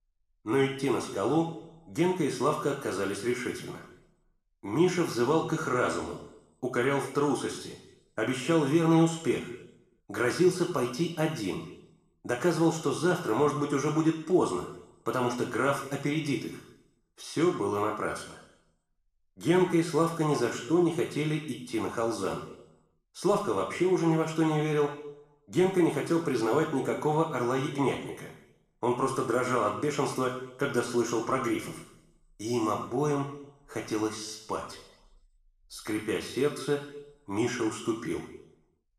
Но идти на скалу, Генка и Славка отказались решительно. Миша взывал к их разуму, укорял в трусости, обещал верный успех, грозился пойти один, доказывал, что завтра, может быть, уже будет поздно, потому что граф опередит их. Все было напрасно. Генка и Славка ни за что не хотели идти на халзан. Славка вообще уже ни во что не верил. Генка не хотел признавать никакого орла-ягнятника. Он просто дрожал от бешенства, когда слышал про грифов. И им обоим хотелось спать. Скрипя сердце, Миша уступил.